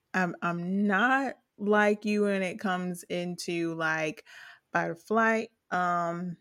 I'm, I'm not like you when it comes into like by the flight. Um,